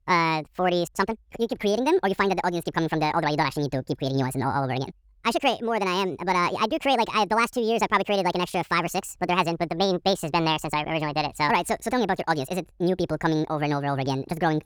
uh, 40 something you keep creating them or you find that the audience keep coming from the all the way, you don't actually need to keep creating new ones and all, all over again. I should create more than I am, but uh, I do create like I the last two years I've probably created like an extra five or six, but there hasn't, but the main base has been there since I originally did it. So all right, so so tell me about your audience. Is it new people coming over and over and over again, just growing